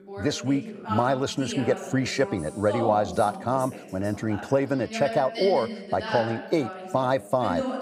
this week, my listeners can get free shipping at readywise.com when entering Claven at checkout or by calling